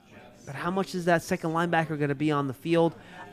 But how much is that second linebacker going to be on the field?